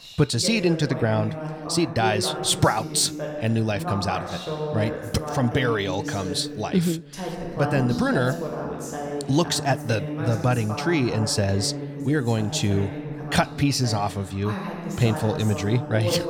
puts a seed into the ground seed dies sprouts and new life comes out of it Right, from burial comes life, mm-hmm. but then the Bruner looks at the the budding tree and says, "We are going to cut pieces off of you, painful imagery, right?